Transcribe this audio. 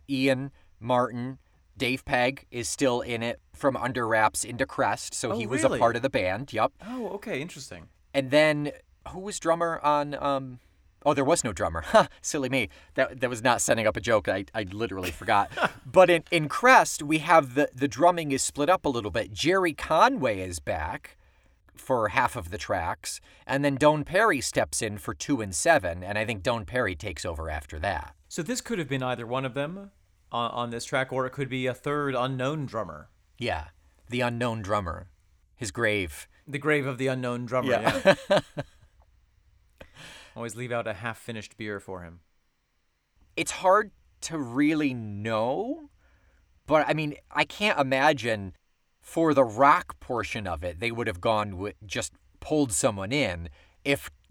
Ian, Martin, Dave Pegg is still in it from under wraps into crest, so oh, he really? was a part of the band. Yep. Oh, okay. Interesting. And then who was drummer on. Um, Oh, there was no drummer. Huh, silly me. That, that was not setting up a joke. I, I literally forgot. but in, in Crest, we have the, the drumming is split up a little bit. Jerry Conway is back for half of the tracks, and then Don Perry steps in for two and seven, and I think Don Perry takes over after that. So this could have been either one of them on, on this track, or it could be a third unknown drummer. Yeah, the unknown drummer, his grave. The grave of the unknown drummer, yeah. yeah. always leave out a half finished beer for him it's hard to really know but i mean i can't imagine for the rock portion of it they would have gone with just pulled someone in if